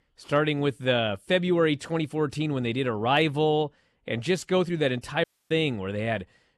starting with the february 2014 when they did arrival and just go through that entire thing where they had